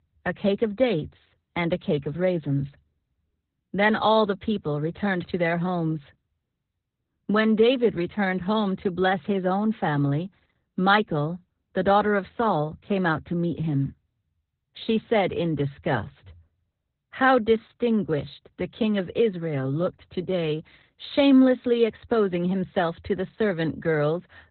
a cake of dates, and a cake of raisins. Then all the people returned to their homes. When David returned home to bless his own family, Michael, the daughter of Saul, came out to meet him. She said in disgust, How distinguished the king of Israel looked today, shamelessly exposing himself to the servant girls